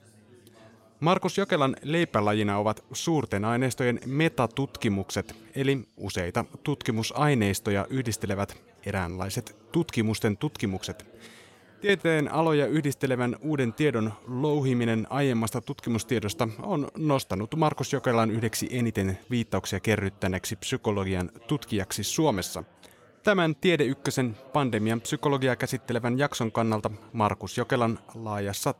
Markus Jokelan leipälajina ovat suurten aineistojen metatutkimukset, eli useita tutkimusaineistoja yhdistelevät eräänlaiset tutkimusten tutkimukset. Tieteen aloja yhdistelevän uuden tiedon louhiminen aiemmasta tutkimustiedosta on nostanut Markus Jokelan yhdeksi eniten viittauksia kerryttäneeksi psykologian tutkijaksi Suomessa. Tämän tiede pandemian psykologiaa käsittelevän jakson kannalta Markus Jokelan laajassa